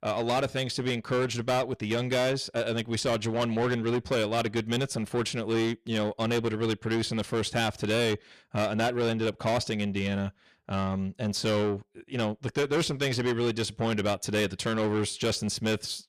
a lot of things to be encouraged about with the young guys. I, I think we saw Jawan Morgan really play a lot of good minutes, unfortunately, you know, unable to really produce in the first half today, uh, and that really ended up costing Indiana um and so you know look there, there's some things to be really disappointed about today at the turnovers Justin Smith's